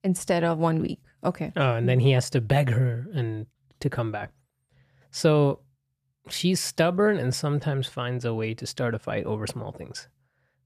instead of one week. Okay. Oh, and then he has to beg her and to come back. So she's stubborn and sometimes finds a way to start a fight over small things.